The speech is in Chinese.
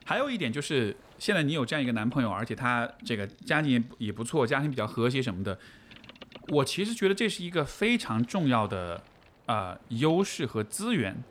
还有一点就是，现在你有这样一个男朋友，而且他这个家庭也也不错，家庭比较和谐什么的。我其实觉得这是一个非常重要的呃优势和资源